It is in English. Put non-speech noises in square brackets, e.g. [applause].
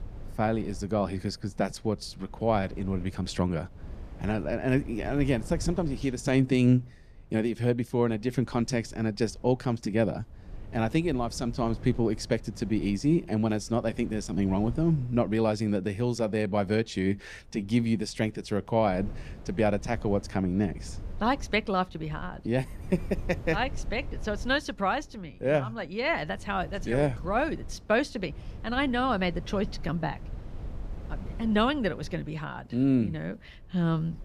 failure is the goal. He because that's what's required in order to become stronger. And, and and and again, it's like sometimes you hear the same thing, you know, that you've heard before in a different context, and it just all comes together. And I think in life, sometimes people expect it to be easy, and when it's not, they think there's something wrong with them, not realizing that the hills are there by virtue to give you the strength that's required to be able to tackle what's coming next. I expect life to be hard. Yeah, [laughs] I expect it, so it's no surprise to me. Yeah. You know, I'm like, yeah, that's how that's how it yeah. grows. It's supposed to be, and I know I made the choice to come back, and knowing that it was going to be hard. Mm. You